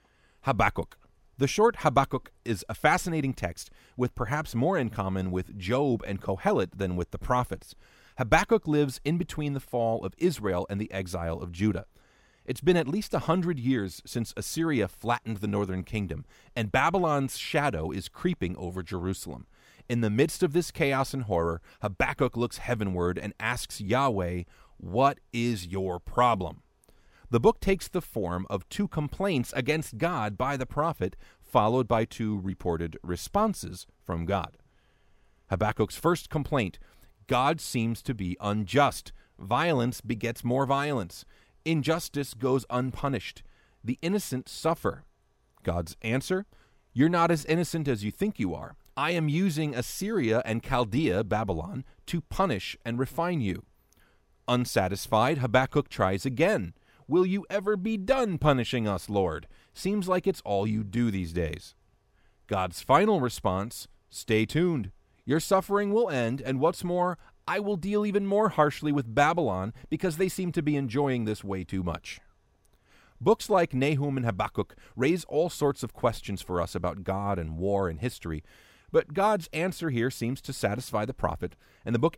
Habakkuk. The short Habakkuk is a fascinating text with perhaps more in common with Job and Kohelet than with the prophets. Habakkuk lives in between the fall of Israel and the exile of Judah. It's been at least a hundred years since Assyria flattened the northern kingdom, and Babylon's shadow is creeping over Jerusalem. In the midst of this chaos and horror, Habakkuk looks heavenward and asks Yahweh, What is your problem? The book takes the form of two complaints against God by the prophet, followed by two reported responses from God. Habakkuk's first complaint God seems to be unjust. Violence begets more violence. Injustice goes unpunished, the innocent suffer. God's answer: You're not as innocent as you think you are. I am using Assyria and Chaldea Babylon to punish and refine you. Unsatisfied, Habakkuk tries again. Will you ever be done punishing us, Lord? Seems like it's all you do these days. God's final response: Stay tuned. Your suffering will end and what's more, I will deal even more harshly with Babylon because they seem to be enjoying this way too much. Books like Nahum and Habakkuk raise all sorts of questions for us about God and war and history, but God's answer here seems to satisfy the prophet, and the book